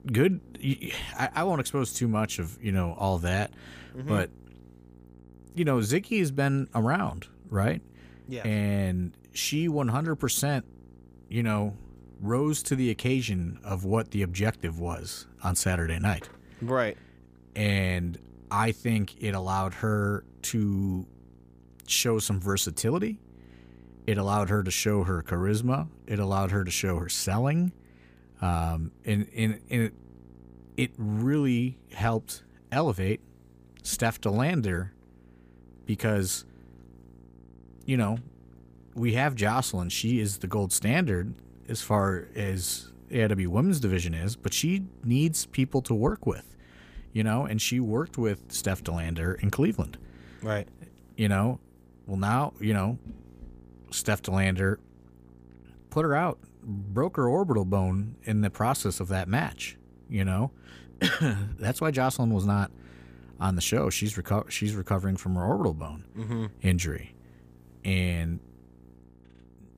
good. I, I won't expose too much of, you know, all that, mm-hmm. but, you know, Zicky has been around, right? Yeah. And she 100%, you know, rose to the occasion of what the objective was on Saturday night. Right. And I think it allowed her to show some versatility it allowed her to show her charisma it allowed her to show her selling um, and, and, and it it really helped elevate steph delander because you know we have jocelyn she is the gold standard as far as aw women's division is but she needs people to work with you know and she worked with steph delander in cleveland right you know well now you know Steph Delander put her out, broke her orbital bone in the process of that match, you know. That's why Jocelyn was not on the show. She's reco- she's recovering from her orbital bone mm-hmm. injury. And